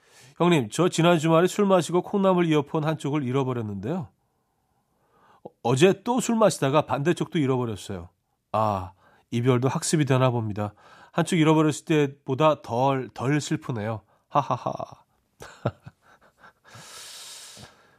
형님, 저 지난 주말에 술 마시고 콩나물 이어폰 한쪽을 잃어버렸는데요. 어제 또술 마시다가 반대쪽도 잃어버렸어요. 아, 이별도 학습이 되나 봅니다. 한쪽 잃어버렸을 때보다 덜, 덜 슬프네요. 하하하.